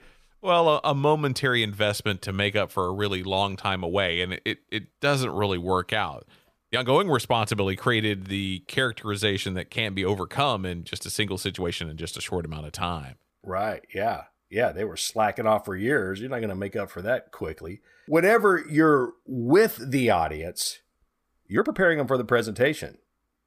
well a, a momentary investment to make up for a really long time away. And it, it doesn't really work out. The ongoing responsibility created the characterization that can't be overcome in just a single situation in just a short amount of time. Right. Yeah. Yeah. They were slacking off for years. You're not gonna make up for that quickly. Whenever you're with the audience. You're preparing them for the presentation.